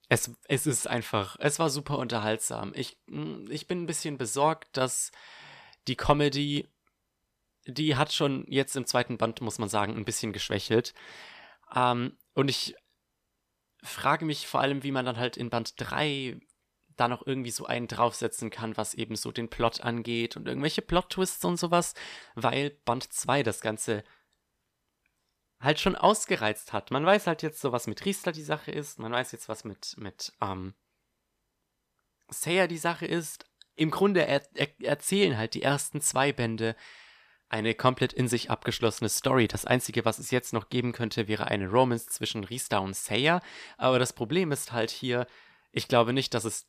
es, es ist einfach, es war super unterhaltsam. Ich, ich bin ein bisschen besorgt, dass die Comedy, die hat schon jetzt im zweiten Band, muss man sagen, ein bisschen geschwächelt. Ähm, und ich... Frage mich vor allem, wie man dann halt in Band 3 da noch irgendwie so einen draufsetzen kann, was eben so den Plot angeht und irgendwelche Plot-Twists und sowas, weil Band 2 das Ganze halt schon ausgereizt hat. Man weiß halt jetzt so, was mit Riesler die Sache ist, man weiß jetzt, was mit, mit um, sehr die Sache ist. Im Grunde er- er- erzählen halt die ersten zwei Bände eine komplett in sich abgeschlossene Story. Das einzige, was es jetzt noch geben könnte, wäre eine Romance zwischen Rista und Saya. Aber das Problem ist halt hier, ich glaube nicht, dass es